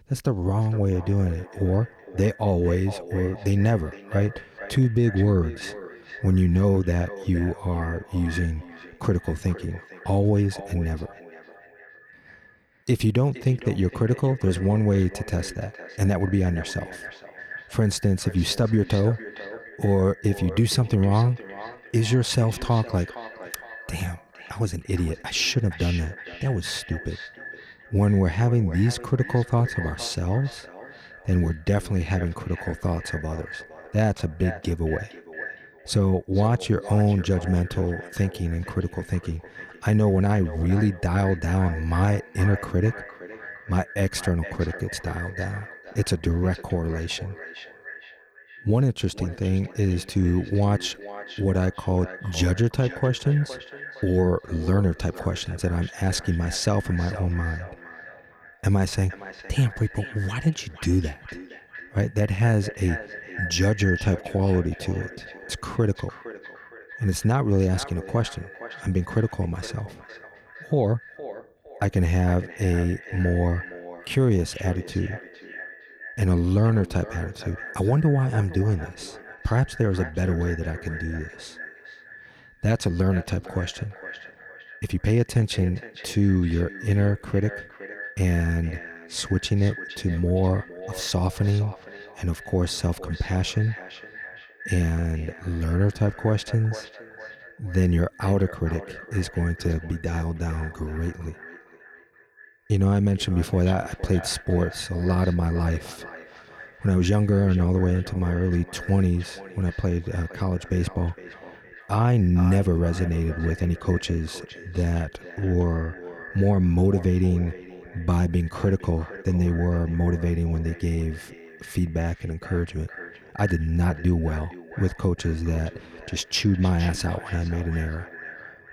that's the wrong way of doing it or they always or they never right two big words when you know that you are using critical thinking always and never if you don't think that you're critical, there's one way to test that, and that would be on yourself. For instance, if you stub your toe or if you do something wrong, is your self-talk like, damn, I was an idiot. I shouldn't have done that. That was stupid. When we're having these critical thoughts of ourselves, then we're definitely having critical thoughts of others. That's a big giveaway. So watch your own judgmental thinking and critical thinking. I know when I really dial down my inner critic, my external critic gets dialed down. It's a direct correlation. One interesting thing is to watch what I call judger type questions or learner type questions that I'm asking myself in my own mind. Am I saying, damn, but why didn't you do that? Right? That has a judger type quality to it. It's critical and it's not really asking a question. I'm being critical of myself. Or I can have a more curious attitude and a learner type attitude. I wonder why I'm doing this. Perhaps there is a better way that I can do this. That's a learner type question. If you pay attention to your inner critic and switching it to more of softening and, of course, self compassion and learner type questions, then your outer critic is going to be dialed down greatly. You know, I mentioned before that I played sports a lot of my life. When I was younger and all the way into my early 20s when I played uh, college baseball, I never resonated with any coaches that were more motivating by being critical than they were motivating when they gave feedback and encouragement. I did not do well with coaches that just chewed my ass out when I made an error,